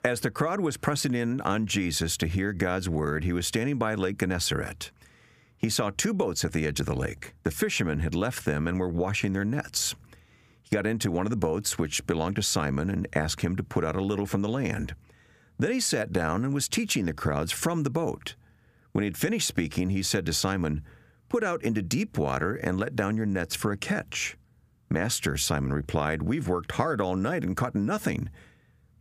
As the crowd was pressing in on Jesus to hear God's word, he was standing by Lake Gennesaret. He saw two boats at the edge of the lake. The fishermen had left them and were washing their nets. He got into one of the boats which belonged to Simon and asked him to put out a little from the land. Then he sat down and was teaching the crowds from the boat. When he had finished speaking, he said to Simon, Put out into deep water and let down your nets for a catch. Master, Simon replied, We've worked hard all night and caught nothing.